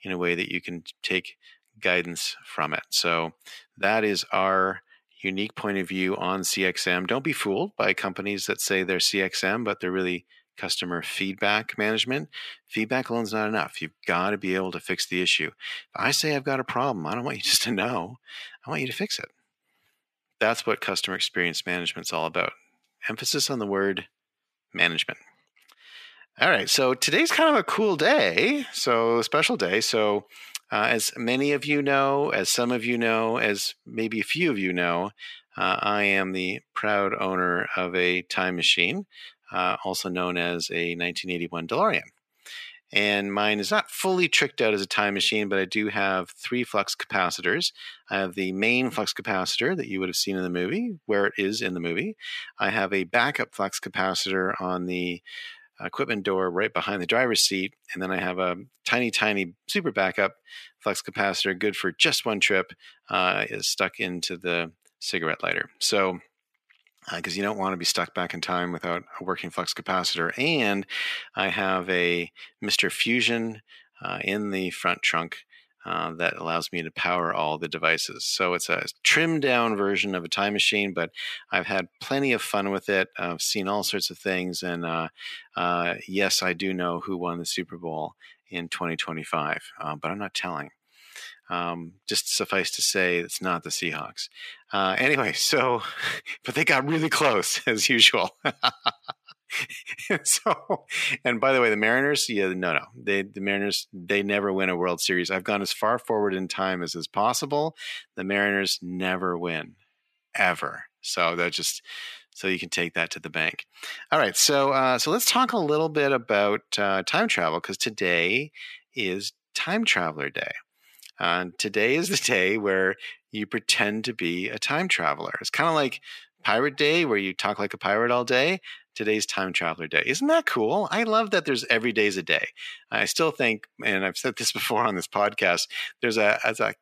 in a way that you can take Guidance from it. So that is our unique point of view on CXM. Don't be fooled by companies that say they're CXM, but they're really customer feedback management. Feedback alone is not enough. You've got to be able to fix the issue. If I say I've got a problem, I don't want you just to know. I want you to fix it. That's what customer experience management's all about. Emphasis on the word management. All right. So today's kind of a cool day. So a special day. So uh, as many of you know, as some of you know, as maybe a few of you know, uh, I am the proud owner of a time machine, uh, also known as a 1981 DeLorean. And mine is not fully tricked out as a time machine, but I do have three flux capacitors. I have the main flux capacitor that you would have seen in the movie, where it is in the movie. I have a backup flux capacitor on the Equipment door right behind the driver's seat. And then I have a tiny, tiny super backup flux capacitor, good for just one trip, uh is stuck into the cigarette lighter. So, because uh, you don't want to be stuck back in time without a working flux capacitor. And I have a Mr. Fusion uh, in the front trunk. Uh, that allows me to power all the devices. So it's a trimmed down version of a time machine, but I've had plenty of fun with it. I've seen all sorts of things. And uh, uh, yes, I do know who won the Super Bowl in 2025, uh, but I'm not telling. Um, just suffice to say, it's not the Seahawks. Uh, anyway, so, but they got really close as usual. so, and by the way, the Mariners, yeah, no, no. They the Mariners they never win a World Series. I've gone as far forward in time as is possible. The Mariners never win. Ever. So that just so you can take that to the bank. All right. So uh so let's talk a little bit about uh time travel because today is time traveler day. Uh, and today is the day where you pretend to be a time traveler. It's kind of like Pirate Day where you talk like a pirate all day. Today's time traveler day. Isn't that cool? I love that there's every day's a day. I still think, and I've said this before on this podcast, there's a, there's a